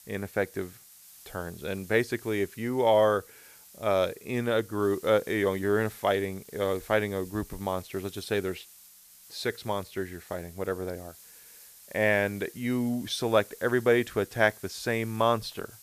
ineffective turns and basically if you are uh, in a group uh, you know you're in a fighting uh, fighting a group of monsters let's just say there's six monsters you're fighting whatever they are and you select everybody to attack the same monster